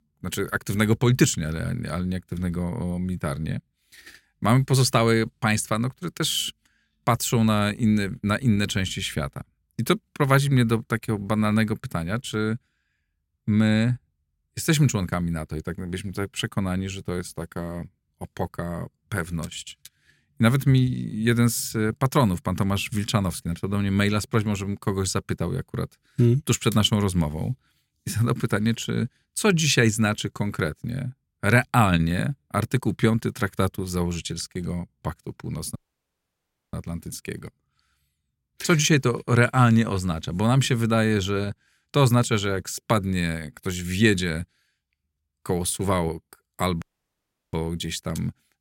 znaczy aktywnego politycznie, ale nie, ale nie aktywnego militarnie. Mamy pozostałe państwa, no, które też patrzą na inne, na inne części świata. I to prowadzi mnie do takiego banalnego pytania, czy my jesteśmy członkami NATO, i tak byliśmy tutaj przekonani, że to jest taka opoka pewność. Nawet mi jeden z patronów, pan Tomasz Wilczanowski, napisał do mnie maila z prośbą, żebym kogoś zapytał ja akurat mm. tuż przed naszą rozmową, i zadał pytanie, czy co dzisiaj znaczy konkretnie, realnie artykuł 5 traktatu założycielskiego paktu północnoatlantyckiego. Co dzisiaj to realnie oznacza, bo nam się wydaje, że to oznacza, że jak spadnie, ktoś wjedzie koło Suwałk, albo gdzieś tam